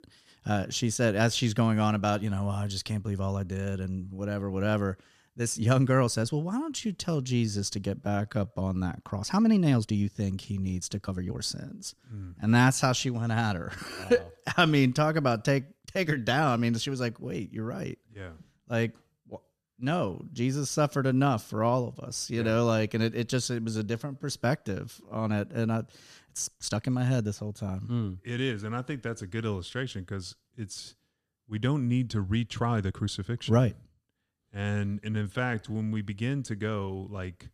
uh, she said as she's going on about you know well, I just can't believe all I did and whatever whatever this young girl says well why don't you tell Jesus to get back up on that cross how many nails do you think he needs to cover your sins mm. and that's how she went at her wow. I mean talk about take take her down I mean she was like wait you're right yeah like wh- no Jesus suffered enough for all of us you yeah. know like and it it just it was a different perspective on it and I it's stuck in my head this whole time. Mm. It is, and I think that's a good illustration cuz it's we don't need to retry the crucifixion. Right. And and in fact, when we begin to go like